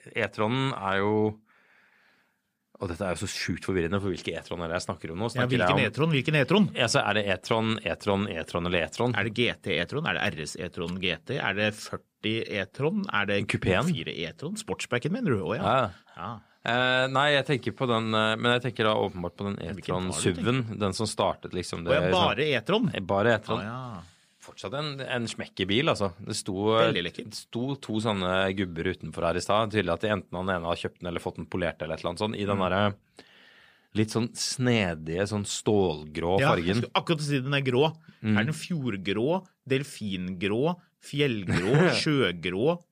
E-tronen er jo Og dette er jo så sjukt forvirrende, for hvilke E-troner er det jeg snakker om nå? Snakker ja, hvilken om. E hvilken E-tron, E-tron? Ja, så Er det E-tron, E-tron, E-tron eller E-tron? Er det GT-E-tron? Er det RS-E-tron, GT? Er det 40-E-tron? Er det en 4E-tron? Sportsbacken min? Oh, ja. Ja. Uh, nei, jeg tenker på den, uh, men jeg tenker da uh, åpenbart på den e tron suven tenker? Tenker? Den som startet, liksom. Det, ja, bare liksom, E-tron? bare E-tron? Ah, ja. En, en bil, altså. Det er fortsatt en smekkig bil. Det sto to sånne gubber utenfor her i stad. tydelig at de, Enten han ene har kjøpt den eller fått den polert eller, eller noe sånt. I mm. den der, litt sånn snedige, sånn stålgrå fargen. Ja, jeg skulle akkurat si den er grå. Mm. Er den fjordgrå, delfingrå, fjellgrå, sjøgrå,